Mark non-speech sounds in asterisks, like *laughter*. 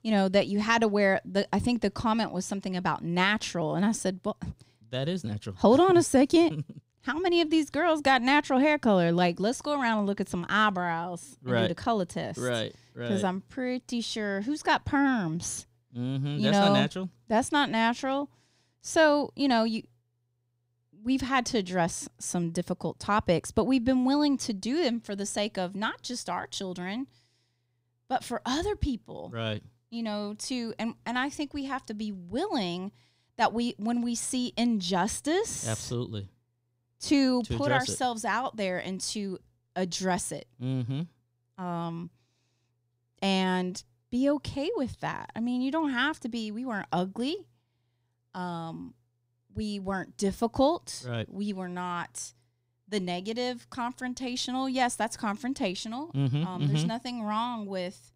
You know, that you had to wear the. I think the comment was something about natural, and I said, "Well, that is natural." Hold on a second. *laughs* How many of these girls got natural hair color? Like, let's go around and look at some eyebrows, right. and do the color test, right? Because right. I'm pretty sure who's got perms. Mm-hmm. You That's know? not natural. That's not natural. So, you know, you we've had to address some difficult topics, but we've been willing to do them for the sake of not just our children, but for other people, right? You know, to and and I think we have to be willing that we when we see injustice, absolutely. To, to put ourselves it. out there and to address it, mm-hmm. um, and be okay with that. I mean, you don't have to be. We weren't ugly. Um, we weren't difficult. Right. We were not the negative, confrontational. Yes, that's confrontational. Mm-hmm, um, mm-hmm. there's nothing wrong with